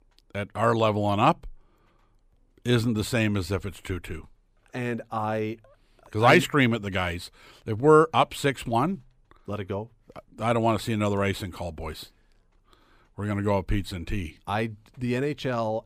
at our level and up, isn't the same as if it's 2 2. And I. Because I scream at the guys. If we're up 6 1, let it go. I don't want to see another icing call, boys. We're going to go with pizza and tea. I, the NHL